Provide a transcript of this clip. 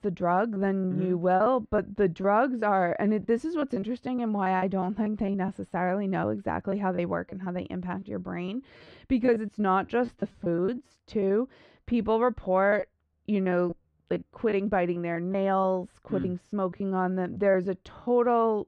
the drug then mm-hmm. you will but the drugs are and it, this is what's interesting and why i don't think they necessarily know exactly how they work and how they impact your brain because it's not just the foods too people report you know like quitting biting their nails quitting mm-hmm. smoking on them there's a total